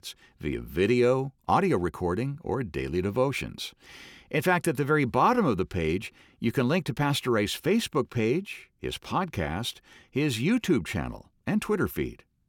via video audio recording or daily devotions in fact at the very bottom of the page you can link to pastor ray's facebook page his podcast his youtube channel and twitter feed